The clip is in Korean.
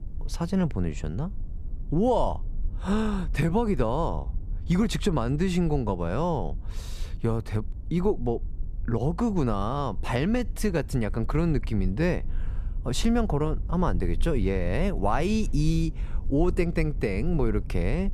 사진을 보내 주셨나? 우와! 대박이다. 이걸 직접 만드신 건가 봐요? 야, 대 이거 뭐 러그구나, 발매트 같은 약간 그런 느낌인데 실명 걸어 하면 안 되겠죠? 예, y e o 땡땡땡 뭐 이렇게